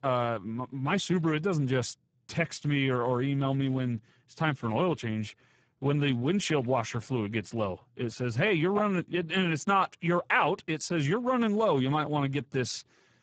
uh, m- my Subaru it doesn't just text me or, or email me when it's time for an oil change. When the windshield washer fluid gets low, it says, "Hey, you're running," and it's not you're out. It says you're running low. You might want to get this